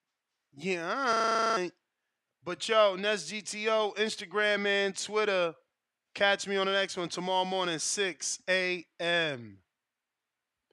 yeah Ain't. But yo Ness GTO Instagram and Twitter. Catch me on the next one tomorrow morning six a.m.